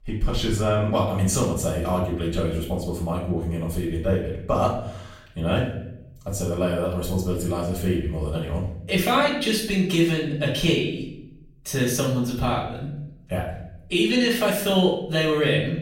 he pushes um well I mean some would say arguably Joey's responsible for Mike walking in on Phoebe and David but you know. I'd say the layer that responsibility lies at Phoebe more than anyone. If I'd just been given a key to someone's apartment, yeah, even if I thought they were in,